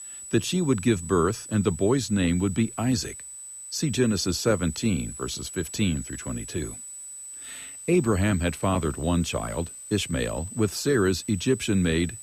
that she would give birth and the boy's name would be Isaac. See Genesis 17, verses 15 through 22. Abraham had fathered one child, Ishmael, with Sarah's Egyptian maid,